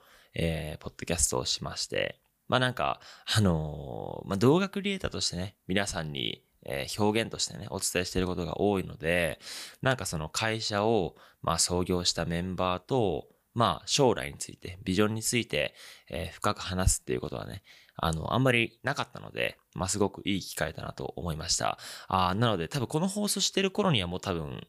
、えー、ポッドキャストをしまして。まあ、なんか、あのー、まあ、動画クリエイターとしてね、皆さんに、えー、表現としてね、お伝えしていることが多いので、なんかその会社を、まあ、創業したメンバーと、まあ、将来について、ビジョンについて、えー、深く話すっていうことはね、あの、あんまりなかったので、まあ、すごくいい機会だなと思いました。あなので、多分この放送してる頃にはもう多分